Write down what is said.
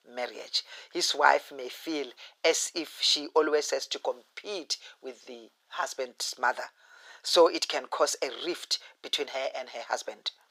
marriage. His wife may feel as if she always has to compete with the husband's mother, so it can cause a rift between her and her husband.